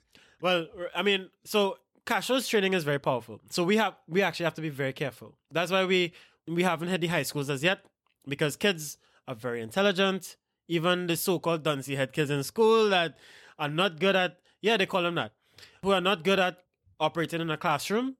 well I mean so cash flow training is very powerful so we have we actually have to be very careful that's why we we haven't hit the high schools as yet because kids are very intelligent even the so-called duncey head kids in school that are not good at yeah they call them that who are not good at operating in a classroom